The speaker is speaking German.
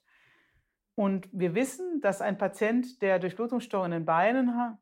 Und wir wissen, dass ein Patient, der Durchblutungsstörungen in den Beinen hat,